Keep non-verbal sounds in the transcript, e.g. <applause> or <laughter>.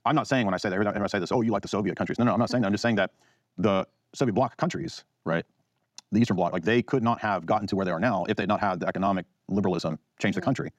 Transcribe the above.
I'm not saying when I say that when I say this, oh, you like the Soviet countries. No, no, I'm not <laughs> saying that. I'm just saying that the Soviet Bloc countries, right, the Eastern Bloc, like they could not have gotten to where they are now if they had not had the economic liberalism. Change the country,